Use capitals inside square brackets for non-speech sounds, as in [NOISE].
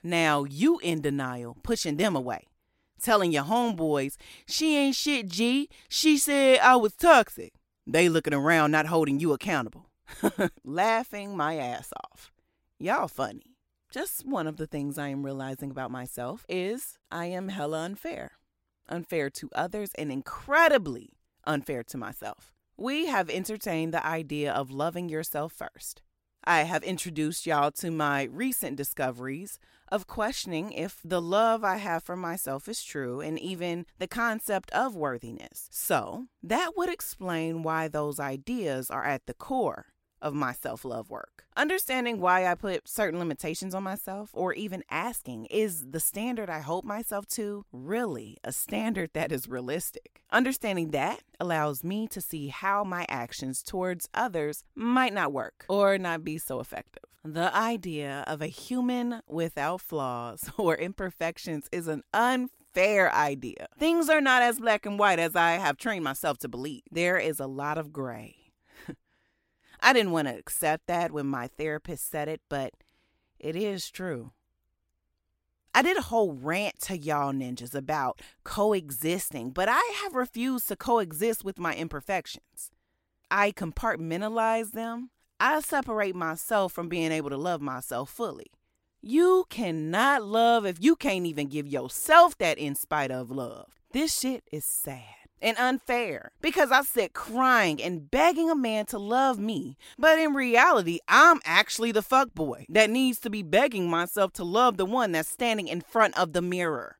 Now you in denial, pushing them away. Telling your homeboys, she ain't shit G. She said I was toxic. They looking around, not holding you accountable. [LAUGHS] [LAUGHS] Laughing my ass off. Y'all funny. Just one of the things I am realizing about myself is I am hella unfair. Unfair to others and incredibly unfair to myself. We have entertained the idea of loving yourself first. I have introduced y'all to my recent discoveries of questioning if the love I have for myself is true and even the concept of worthiness. So, that would explain why those ideas are at the core. Of my self love work. Understanding why I put certain limitations on myself, or even asking, is the standard I hold myself to really a standard that is realistic? Understanding that allows me to see how my actions towards others might not work or not be so effective. The idea of a human without flaws or imperfections is an unfair idea. Things are not as black and white as I have trained myself to believe, there is a lot of gray. I didn't want to accept that when my therapist said it, but it is true. I did a whole rant to y'all ninjas about coexisting, but I have refused to coexist with my imperfections. I compartmentalize them. I separate myself from being able to love myself fully. You cannot love if you can't even give yourself that in spite of love. This shit is sad and unfair because i sit crying and begging a man to love me but in reality i'm actually the fuck boy that needs to be begging myself to love the one that's standing in front of the mirror.